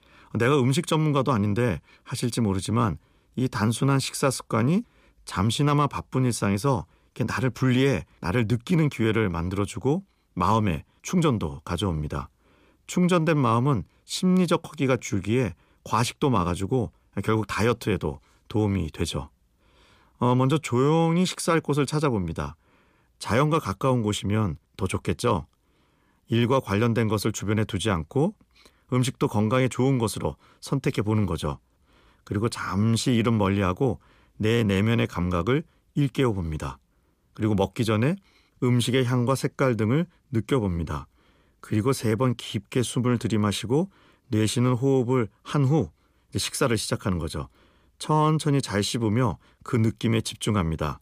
내가 음식 전문가도 아닌데 하실지 모르지만 이 단순한 식사 습관이 잠시나마 바쁜 일상에서 나를 분리해 나를 느끼는 기회를 만들어주고 마음의 충전도 가져옵니다. 충전된 마음은 심리적 허기가 줄기에 과식도 막아주고 결국 다이어트에도 도움이 되죠. 먼저 조용히 식사할 곳을 찾아 봅니다. 자연과 가까운 곳이면 더 좋겠죠. 일과 관련된 것을 주변에 두지 않고 음식도 건강에 좋은 것으로 선택해 보는 거죠. 그리고 잠시 일은 멀리 하고 내 내면의 감각을 일깨워 봅니다. 그리고 먹기 전에 음식의 향과 색깔 등을 느껴 봅니다. 그리고 세번 깊게 숨을 들이마시고 내쉬는 호흡을 한후 식사를 시작하는 거죠. 천천히 잘 씹으며 그 느낌에 집중합니다.